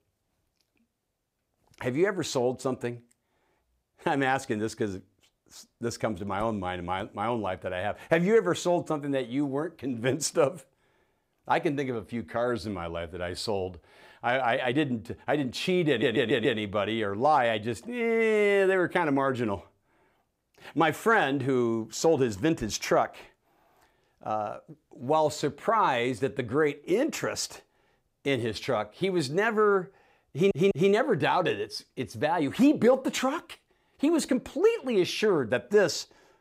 Have you ever sold something? i'm asking this because this comes to my own mind and my, my own life that i have have you ever sold something that you weren't convinced of i can think of a few cars in my life that i sold i, I, I, didn't, I didn't cheat anybody or lie i just eh, they were kind of marginal my friend who sold his vintage truck uh, while surprised at the great interest in his truck he, was never, he never doubted its, its value he built the truck he was completely assured that this